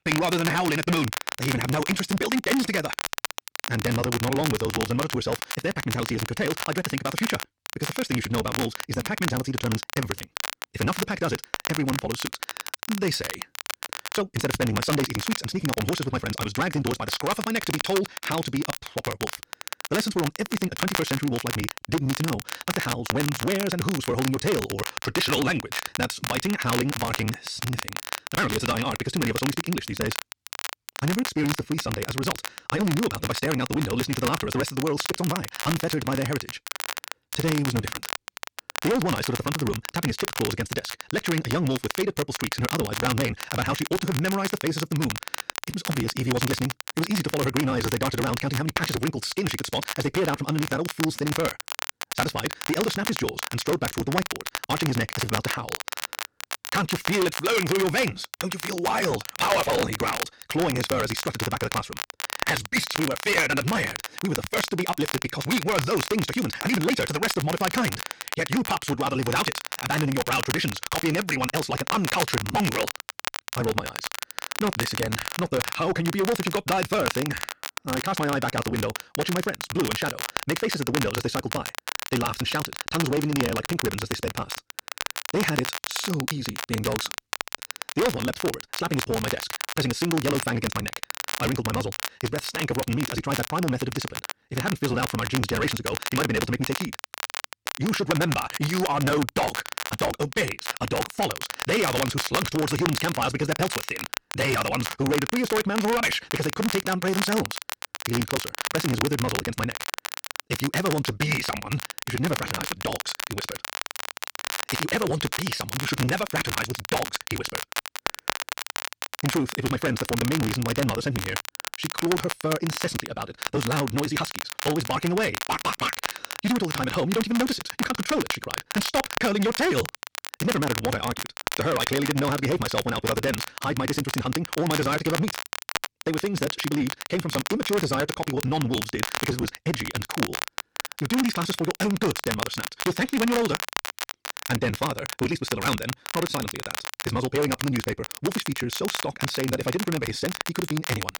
rather than howling at the moon they even have no interest in building dens together and Den Mother would nod along with those wolves and mutter to herself, If their pack mentality isn't curtailed, I dread to think about the future. Because the first thing you should know about wolves is that pack mentality determines everything. If enough of the pack does it, everyone follows suit. They say. So, instead of spending my Sundays eating sweets and sneaking up on horses with my friends, I was dragged indoors by the scruff of my neck to be told how to be a proper wolf. The lessons were on everything a 21st century wolf like me. Didn't need to know, like the hows, whens, wheres, and whos for holding your tail, or traditional language. That's biting, howling, barking, sniffing. Apparently, it's a dying art because too many of us only speak English these days. I never experienced a free Sunday as a result. I only knew about them by staring out the window, listening to the laughter as the rest of the world skipped on by, unfettered by their heritage. Today was no different. The old One-Eye stood at the front of the room, tapping his chipped claws against the desk, lecturing a young wolf with faded purple streaks in her otherwise brown mane about how she ought to have memorized the phases of the moon. It was obvious Evie wasn't listening. It was easy to follow her green eyes as they darted around, counting how many patches of wrinkled skin she could spot as they peered out from underneath that old fool's thinning fur. Satisfied, the elder snapped his jaws and strode back toward the whiteboard, arching his neck as if about to howl. Can't you feel it flowing through your veins? Don't you feel wild, powerful, he growled, clawing his fur as he strutted to the back of the classroom. As beasts, we were feared and admired. We were the first to be uplifted because we were those things to humans, and even later to the rest of modified kind. Yet you pups would rather live without it, abandoning your proud traditions, copying everyone else like an uncultured mongrel. I rolled my eyes. Not this again. Not the how can you be a wolf if you've got dyed fur thing. I cast my eye back out the window, watching my friends, blue and shadow, make faces at the windows as they cycled by. They laughed and shouted, tongues waving in the air like pink ribbons as they sped past. They had it so easy being dogs. The old one leapt forward, slapping his paw on my desk, pressing a single yellowed fang against my neck. I wrinkled my muzzle his breath stank of rotten meat as he tried that primal method of discipline if it hadn't fizzled out from our genes generations ago he might have been able to make me take heed you should remember you are no dog a dog obeys a dog follows they are the ones who slunk towards the humans campfires because their pelts were thin they are the ones who raided prehistoric man's rubbish because they couldn't take down prey themselves he leaned closer pressing his withered muzzle against my neck if you ever want to be someone, you should never fraternize with dogs, he whispered. If you ever want to be someone, you should never fraternize with dogs, he whispered. In truth, it was my friends that formed the main reason why Denmother sent me here. She clawed her fur incessantly about it, those loud, noisy huskies, always barking away. Bark, bark, bark! You do it all the time at home. You don't even notice it. You can't control it, she cried. And stop curling your tail! It never mattered what I argued. To her, I clearly didn't know how to behave myself when out with other dens, hide my disinterest in hunting or my desire to give up meat. They were things that, she believed, came from some immature desire to copy what non wolves did because it was edgy and cool. You're doing these classes for your own good, Den Mother snapped. You'll thank me when you're older and then father who at least was still around then nodded silently at that his muzzle peering up from the newspaper wolfish features so stock and sane that if i didn't remember his scent he could have been anyone.